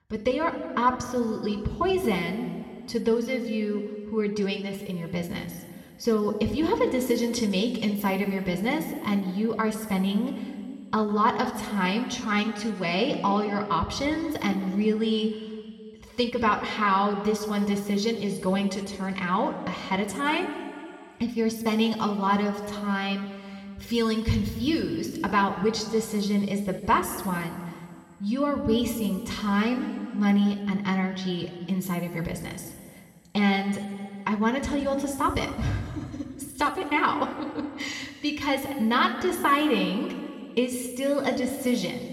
but they are absolutely poison to those of you who are doing this in your business. So if you have a decision to make inside of your business and you are spending a lot of time trying to weigh all your options and really think about how this one decision is going to turn out ahead of time. If you're spending a lot of time feeling confused about which decision is the best one, you are wasting time, money, and energy inside of your business. And I want to tell you all to stop it. stop it now. because not deciding. Is still a decision.